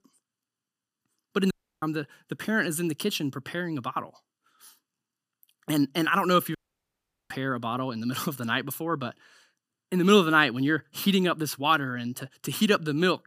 But in the meantime, the, the parent is in the kitchen preparing a bottle. And, and I don't know if you've prepare a bottle in the middle of the night before, but in the middle of the night when you're heating up this water and to, to heat up the milk